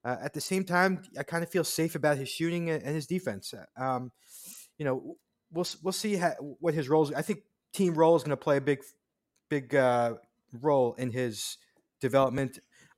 Uh, at the same time, I kind of feel safe about his shooting and his defense. Um, you know, we'll we'll see how, what his roles. I think team role is going to play a big big uh, role in his. Development.